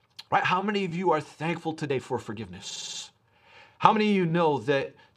Right? How many of you are thankful today for forgiveness? How many of you know that